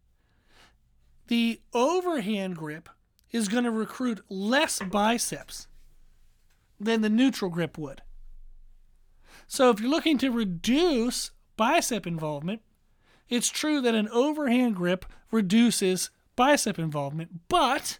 The overhand grip. Is going to recruit less biceps than the neutral grip would. So if you're looking to reduce bicep involvement, it's true that an overhand grip reduces bicep involvement, but